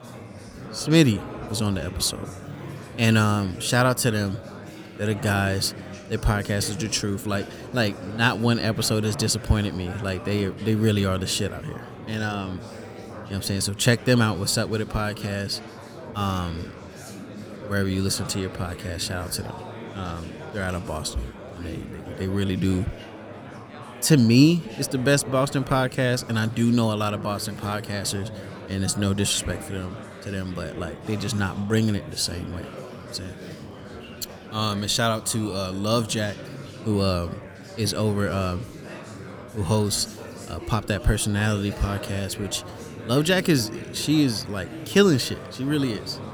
Smitty was on the episode. And, um, shout out to them. They're the guys. Their podcast is the truth. Like, like, not one episode has disappointed me. Like, they, they really are the shit out here. And, um, you know what I'm saying? So check them out. What's up with the podcast? Um, Wherever you listen to your podcast, shout out to them. Um, they're out of Boston, and they, they, they really do. To me, it's the best Boston podcast, and I do know a lot of Boston podcasters. And it's no disrespect for them to them, but like they're just not bringing it the same way. You know what I'm saying. Um, and shout out to uh, Love Jack, who um is over um who hosts uh, Pop That Personality podcast. Which Love Jack is she is like killing shit. She really is.